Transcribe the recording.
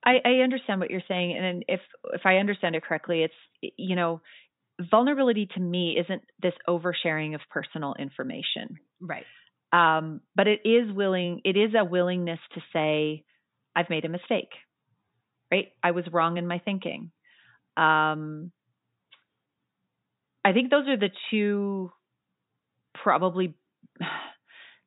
I, I understand what you're saying and if if i understand it correctly it's you know vulnerability to me isn't this oversharing of personal information right um but it is willing it is a willingness to say i've made a mistake right i was wrong in my thinking um i think those are the two probably